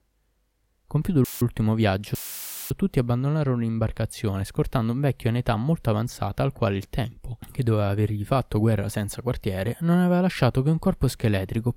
Compiuto l'ultimo viaggio, tutti abbandonarono l'imbarcazione, scortando un vecchio in età molto avanzata al quale il tempo, che doveva avergli fatto guerra senza quartiere, non aveva lasciato che un corpo scheletrico,